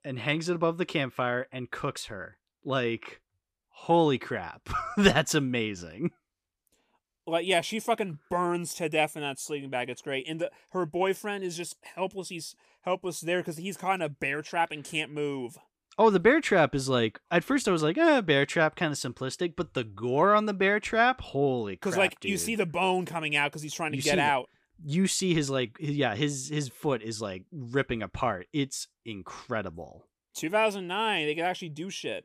and hangs it above the campfire and cooks her like holy crap that's amazing. Like yeah, she fucking burns to death in that sleeping bag. It's great, and the her boyfriend is just helpless. He's helpless there because he's caught in a bear trap and can't move. Oh, the bear trap is like at first I was like, uh eh, bear trap, kind of simplistic. But the gore on the bear trap, holy Cause, crap! Because like dude. you see the bone coming out because he's trying you to see, get out. You see his like yeah, his his foot is like ripping apart. It's incredible. Two thousand nine, they could actually do shit.